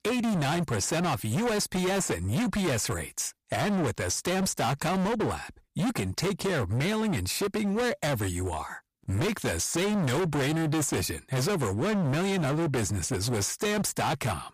89% off USPS and UPS rates. And with the Stamps.com mobile app, you can take care of mailing and shipping wherever you are. Make the same no brainer decision as over 1 million other businesses with Stamps.com.